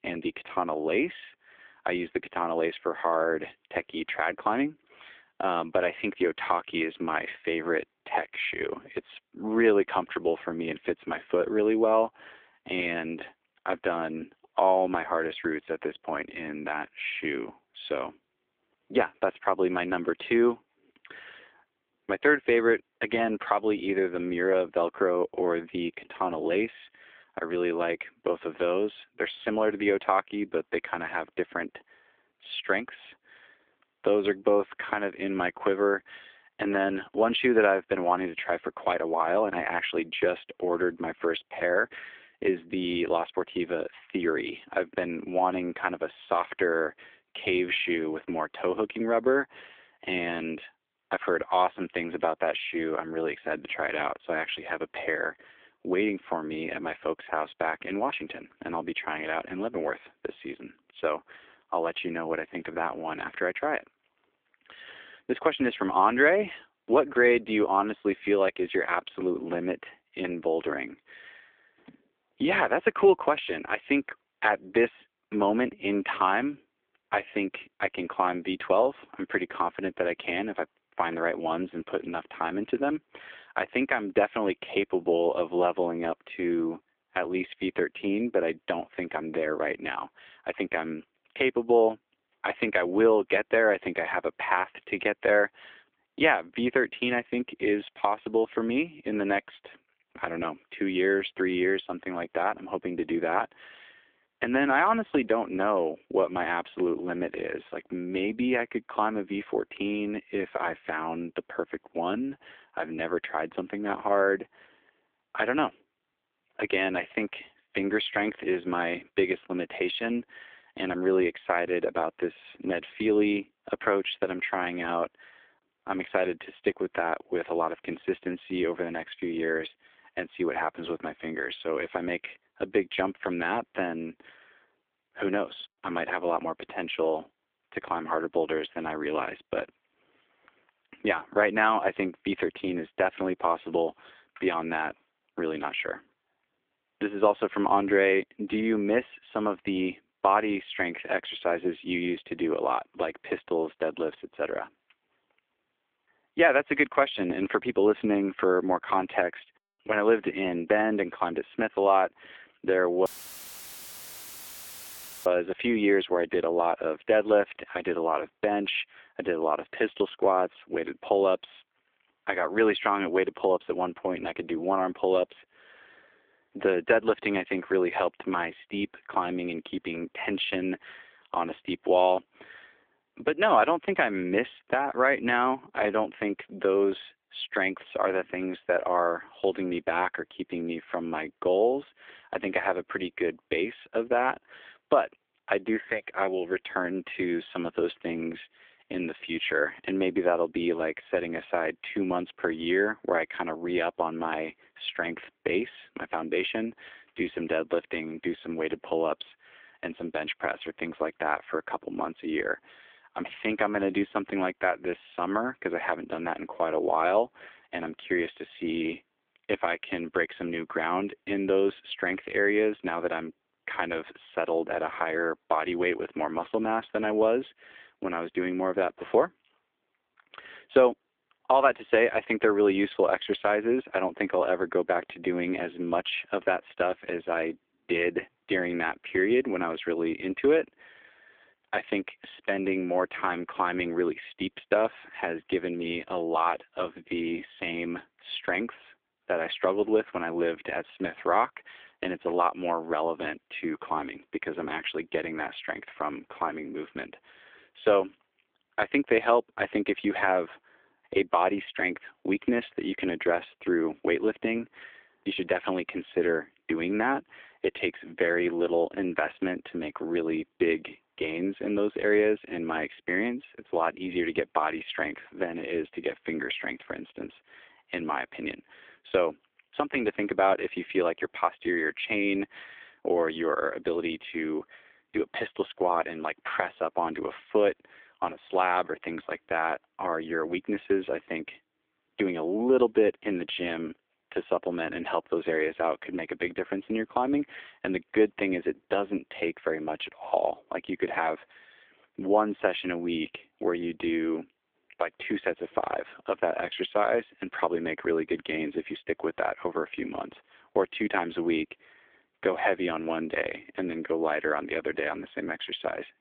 and the Katana Lace. I use the Katana Lace for hard, techie, trad climbing. Um, but I think the otaki is my favorite tech shoe. It's really comfortable for me and fits my foot really well. And I've done. All my hardest roots at this point in that shoe. So, yeah, that's probably my number two. My third favorite, again, probably either the Mira Velcro or the Katana Lace. I really like both of those. They're similar to the Otaki, but they kind of have different strengths. Those are both kind of in my quiver. And then one shoe that I've been wanting to try for quite a while, and I actually just ordered my first pair. Is the La Sportiva Theory. I've been wanting kind of a softer cave shoe with more toe hooking rubber, and I've heard awesome things about that shoe. I'm really excited to try it out. So, I actually have a pair waiting for me at my folks' house back in Washington, and I'll be trying it out in Leavenworth this season. So, I'll let you know what I think of that one after I try it. This question is from Andre What grade do you honestly feel like is your absolute limit in bouldering? Yeah, that's a cool question. I think at this moment in time, I think I can climb V12. I'm pretty confident that I can if I find the right ones and put enough time into them. I think I'm definitely capable of leveling up to at least V13, but I don't think I'm there right now. I think I'm capable. I think I will get there. I think I have a path to get there. Yeah, V13 I think is possible for me in the next. I don't know, two years, three years, something like that. I'm hoping to do that. And then I honestly don't know what my absolute limit is. Like maybe I could climb a V14 if I found the perfect one. I've never tried something that hard. I don't know. Again, I think finger strength is my biggest limitation. And I'm really excited about this Ned Feely approach that I'm trying out. I'm excited to stick with that with a lot of consistency over the next few years and see what happens with my fingers. So if I make a big jump from that, then who knows? I might have a lot more potential to climb harder boulders than I realize, but yeah, right now I think V13 is definitely possible. Beyond that, really not sure. This is also from Andre. Do you miss some of the body strength exercises you used to do a lot, like pistols, deadlifts, etc.? Yeah, that's a good question and for people listening for more context when i lived in bend and climbed at smith a lot there was a few years where i did a lot of deadlift i did a lot of bench i did a lot of pistol squats weighted pull-ups i got really strong at weighted pull-ups at one point and i could do one arm pull-ups the deadlifting i think really helped my steep climbing and keeping tension on a steep wall but no i don't think i missed that right now i don't think those Strengths are the things that are holding me back or keeping me from my goals. I think I have a pretty good base of that. But I do think I will return to some of those things in the future. And maybe that'll be like setting aside two months per year where I kind of re up on my strength base, my foundation, do some deadlifting, do some weighted pull ups, and some bench press or things like that for a couple months a year. I think I'm going to do something like that this summer because I haven't done that in quite a while. And I'm curious to see if I can break some new ground in those strength areas now that I'm kind of settled at a higher body weight with more muscle mass than I was when I was doing more of that before. So, all that to say, I think they're really useful exercises. I don't think I'll ever go back to doing as much of that stuff as I did during that period when I was really into it. I think spending more time climbing really steep stuff has given me a lot of the same strengths that I struggled with when I lived at Smith Rock. And it's a lot more relevant to climbing because I'm actually getting that strength from climbing movement. So I think they help. I think if you have a body strength weakness that you can address through weightlifting, you should definitely consider. Doing that, it takes very little investment to make really big gains in those areas. In my experience, it's a lot easier to get body strength than it is to get finger strength, for instance, in my opinion. So, something to think about if you feel like your posterior chain or your ability to do a pistol squat and like press up onto a foot on a slab or things like that are your weaknesses. I think doing a little bit in the gym. To supplement and help those areas out could make a big difference in your climbing. And the good thing is, it doesn't take very much at all. Like, you could have one session a week where you do like two sets of five of that exercise and probably make really good gains if you stick with that over a few months, or two times a week, go heavy on one day and then go lighter on the other day on the same exercise.